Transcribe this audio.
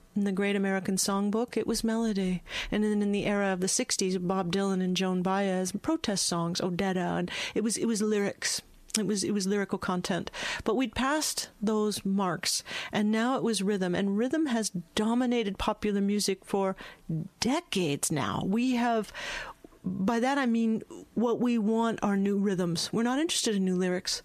in the great American songbook, it was melody. And then in the era of the 60s, Bob Dylan and Joan Baez, and protest songs, Odetta, oh, it, was, it was lyrics it was it was lyrical content but we'd passed those marks and now it was rhythm and rhythm has dominated popular music for decades now we have by that i mean what we want are new rhythms we're not interested in new lyrics